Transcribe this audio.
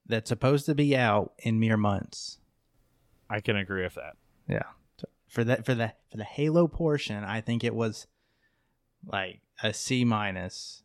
that's supposed to be out in mere months. I can agree with that. Yeah. For that for the for the Halo portion, I think it was like a C minus.